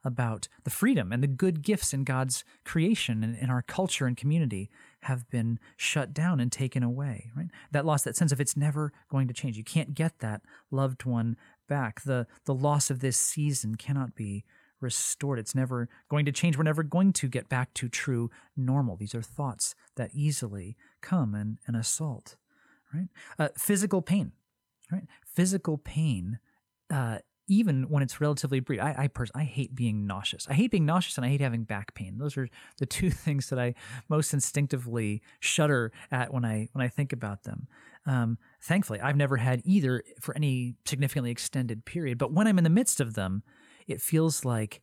about the freedom and the good gifts in God's creation and in our culture and community have been shut down and taken away, right? That loss, that sense of it's never going to change. You can't get that loved one back. The The loss of this season cannot be restored. It's never going to change. We're never going to get back to true normal. These are thoughts that easily come and, and assault, right? Uh, physical pain, right? Physical pain, uh, even when it's relatively brief, I I, pers- I hate being nauseous. I hate being nauseous, and I hate having back pain. Those are the two things that I most instinctively shudder at when I when I think about them. Um, thankfully, I've never had either for any significantly extended period. But when I'm in the midst of them, it feels like